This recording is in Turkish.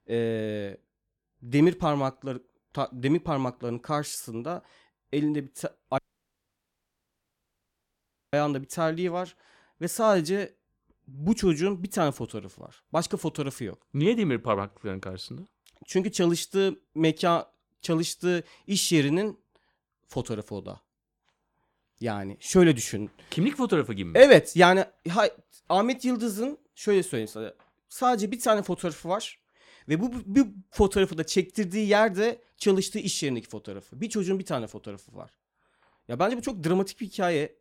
e, demir, parmakları, ta- demir parmaklarının karşısında elinde bir te- ayağında bir terliği var ve sadece bu çocuğun bir tane fotoğrafı var başka fotoğrafı yok Niye demir parmaklarının karşısında Çünkü çalıştığı mekan çalıştığı iş yerinin fotoğrafı o da yani şöyle düşün. Kimlik fotoğrafı gibi mi? Evet. Yani ha, Ahmet Yıldız'ın şöyle söyleyeyim sana Sadece bir tane fotoğrafı var. Ve bu bir fotoğrafı da çektirdiği yerde çalıştığı iş yerindeki fotoğrafı. Bir çocuğun bir tane fotoğrafı var. Ya bence bu çok dramatik bir hikaye.